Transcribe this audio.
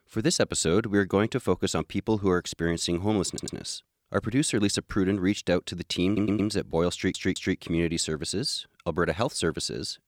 For this episode, we are going to focus on people who are experiencing homelessness. Our producer, Lisa Pruden, reached out to the teams at Boyle Street Community Services, Alberta Health Services,